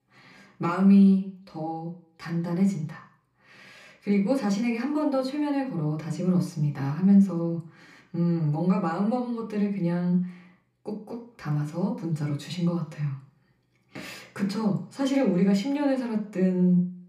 마음이 더 단단해진다. 그리고 자신에게 한번더 최면을 걸어 다짐을 얻습니다. 하면서, 음, 뭔가 마음먹은 것들을 그냥 꾹꾹 담아서 문자로 주신 것 같아요. 그쵸. 사실은 우리가 10년을 살았든,